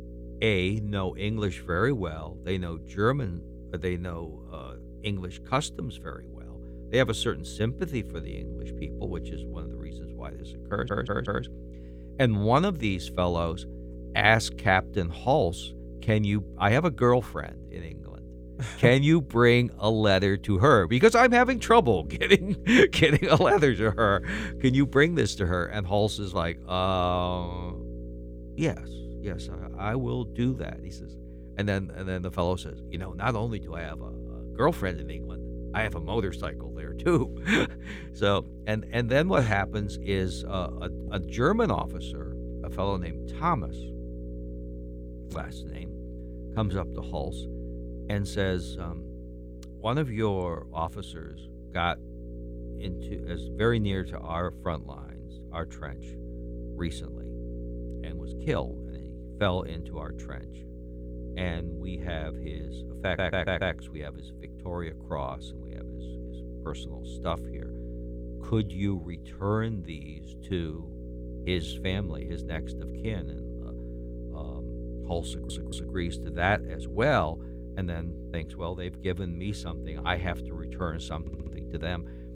a know English very well. They know German. Or they know uh, English customs very well. They have a certain sympathy for the English people, which is one of the reasons why this occurs. And one of these fellows asked Captain Hulse, "Can you? I have a girlfriend in England." Can you bring a letter to her? Because I'm having trouble getting getting a letter to her. Can you bring this to her? And Hulse is like, uh, "Yes, yes, I, I will do that." He says, and then and then the fellow says, "You know, not only do I have a, a girlfriend in England, I have a motorcycle there too." so and and then what happens is a, a a German officer, a fellow named Thomas, last name, comes up to Hulse. And says, um, one of your officers got into, as very near to our front lines, our trench, recently, and was killed. And he fell into our trench. And we have his effects. We have his Victoria Cross, and we have his, his personal stuff here. Could you return these to his family, his next of kin? And uh, um, Hulse agrees to that as well and then thinks, well, they've given me something, i have to return something to them.